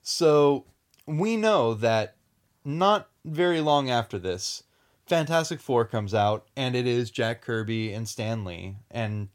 so we know that not very long after this fantastic four comes out and it is jack kirby and stanley and